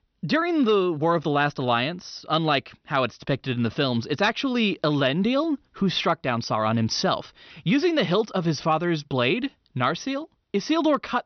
During the War of the Last Alliance, unlike how it's depicted in the films, it's actually Elendil who struck down Sauron himself, using the hilt of his father's blade, Narsil. Isildur cut